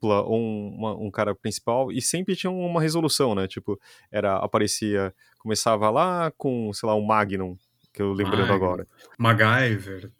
ou um, uma, um cara principal e sempre tinha uma resolução né tipo era aparecia começava lá com sei lá o Magnum que eu lembro Mag. agora MacGyver